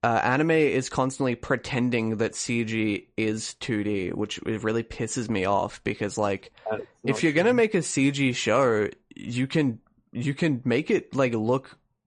uh, anime is constantly pretending that cg is 2d which it really pisses me off because like if you're true. gonna make a cg show you can you can make it like look